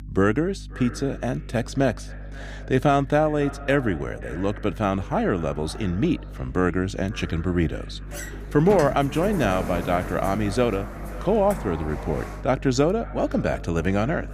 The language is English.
burgers, pizza, and Tex Mex. They found phthalates everywhere they looked, but found higher levels in meat from burgers and chicken burritos. For more, I'm joined now by Dr. Ami Zoda, co author of the report. Dr. Zoda, welcome back to Living on